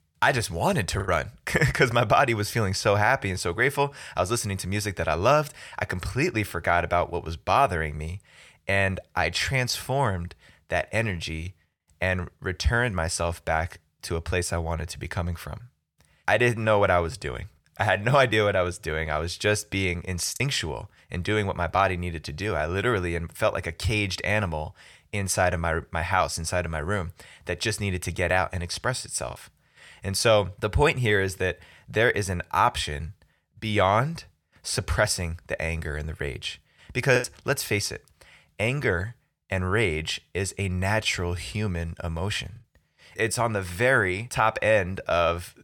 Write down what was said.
I just wanted to run because my body was feeling so happy and so grateful. I was listening to music that I loved. I completely forgot about what was bothering me. And I transformed that energy and returned myself back to a place I wanted to be coming from. I didn't know what I was doing, I had no idea what I was doing. I was just being instinctual and in doing what my body needed to do. I literally felt like a caged animal inside of my, my house, inside of my room that just needed to get out and express itself. And so the point here is that there is an option beyond suppressing the anger and the rage. Because let's face it, anger and rage is a natural human emotion. It's on the very top end of